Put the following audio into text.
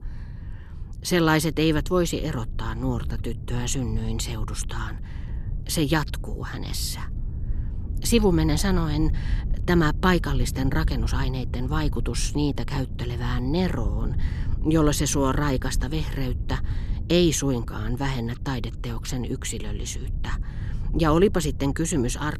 Sellaiset eivät voisi erottaa nuorta tyttöä synnyin seudustaan. Se jatkuu hänessä. Sivumenen sanoen tämä paikallisten rakennusaineiden vaikutus niitä käyttelevään neroon, jolloin se suo raikasta vehreyttä, ei suinkaan vähennä taideteoksen yksilöllisyyttä. Ja olipa sitten kysymys